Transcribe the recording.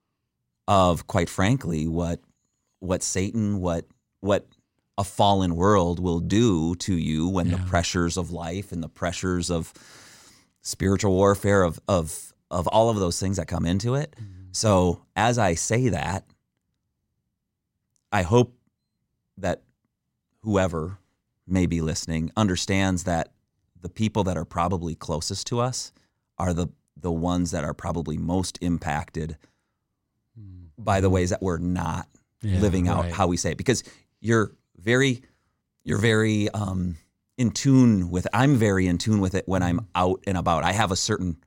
of quite frankly what what satan what what a fallen world will do to you when yeah. the pressures of life and the pressures of spiritual warfare of of of all of those things that come into it mm-hmm. so as i say that i hope that whoever maybe listening understands that the people that are probably closest to us are the the ones that are probably most impacted by the ways that we're not yeah, living out right. how we say it. because you're very you're very um in tune with I'm very in tune with it when I'm out and about I have a certain